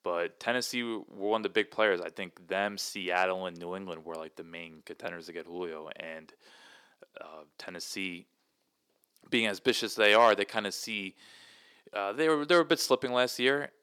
But Tennessee were one of the big players. I think them, Seattle, and New England were like the main contenders to get Julio. And uh, tennessee being as vicious they are they kind of see uh, they were they were a bit slipping last year